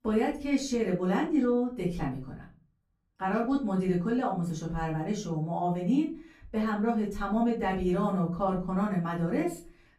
باید که شعر بلندی رو دکلمه کنم. قرار بود مدیر کل آموزش و پرورش و معاونین به همراه تمام دبیران و کارکنان مدارس